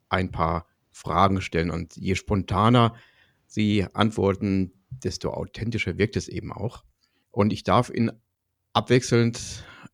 ein paar Fragen stellen. Und je spontaner Sie antworten, desto authentischer wirkt es eben auch. Und ich darf Ihnen abwechselnd